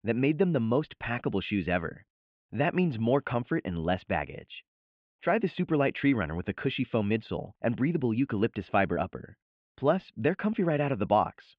that made them the most packable shoes ever. That means more comfort and less baggage. Try the Superlight Tree Runner with a cushy faux midsole and breathable eucalyptus fiber upper. Plus, they're comfy right out of the box.